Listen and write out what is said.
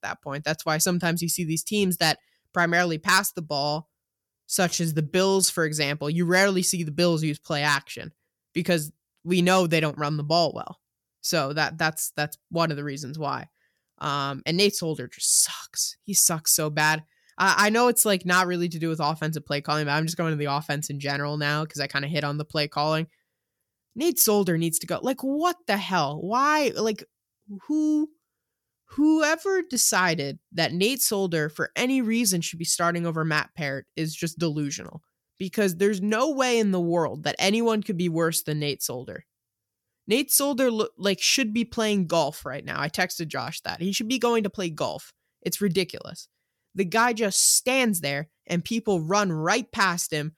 that point that's why sometimes you see these teams that primarily pass the ball such as the bills for example you rarely see the bills use play action because we know they don't run the ball well so that that's, that's one of the reasons why um, and Nate Solder just sucks. He sucks so bad. I, I know it's like not really to do with offensive play calling, but I'm just going to the offense in general now because I kind of hit on the play calling. Nate Solder needs to go. Like, what the hell? Why? Like, who? Whoever decided that Nate Solder for any reason should be starting over Matt Parrot is just delusional. Because there's no way in the world that anyone could be worse than Nate Solder. Nate Solder like should be playing golf right now. I texted Josh that he should be going to play golf. It's ridiculous. The guy just stands there, and people run right past him,